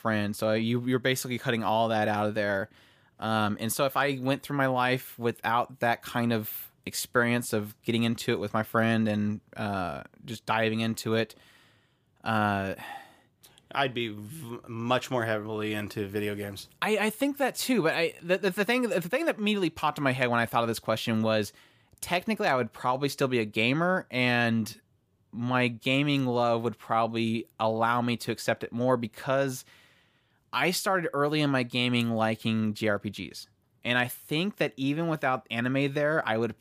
So you, you're basically cutting all that out of there. Um, and so if I went through my life without that kind of experience of getting into it with my friend and uh, just diving into it, uh, I'd be v- much more heavily into video games. I, I think that too. But I the, the, the thing the thing that immediately popped in my head when I thought of this question was, technically I would probably still be a gamer, and my gaming love would probably allow me to accept it more because I started early in my gaming liking JRPGs, and I think that even without anime there, I would